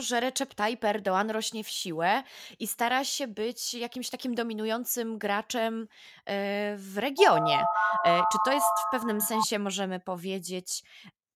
że Recep Tajp Perdoan rośnie w siłę i stara się być jakimś takim dominującym graczem w regionie. Czy to jest w pewnym sensie, możemy powiedzieć,